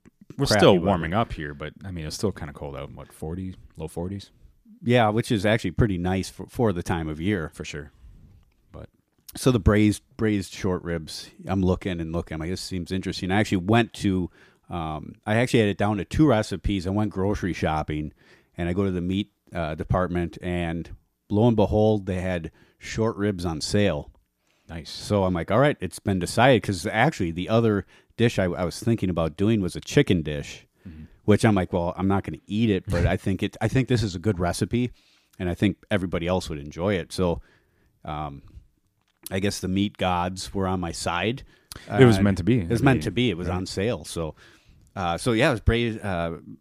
we're still warming it. up here but I mean it's still kind of cold out in what, 40s low 40s yeah which is actually pretty nice for, for the time of year for sure but so the braised braised short ribs I'm looking and looking I this seems interesting I actually went to um, I actually had it down to two recipes I went grocery shopping and I go to the meat uh, department and lo and behold they had short ribs on sale. Nice. So I'm like, all right, it's been decided. Because actually, the other dish I, I was thinking about doing was a chicken dish, mm-hmm. which I'm like, well, I'm not going to eat it, but I, think it, I think this is a good recipe and I think everybody else would enjoy it. So um, I guess the meat gods were on my side. It was meant to be. It was to meant to be. be. It was right. on sale. So. Uh, so yeah, it was braised, uh,